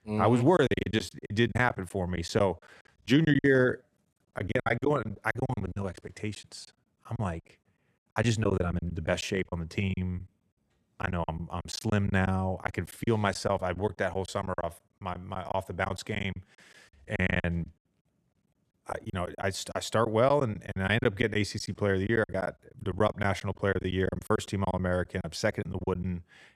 I was worthy. It just it didn't happen for me. So, junior year, again, I go on I go on with no expectations. I'm like. I just know that I'm in the best shape on the team. I know I'm I'm slim now. I can feel myself. I worked that whole summer off my my off the bounce game, and I, you know I, I start well and, and I end up getting ACC Player of the Year. I got the Rupp National Player of the Year. I'm first team All American. I'm second in the Wooden,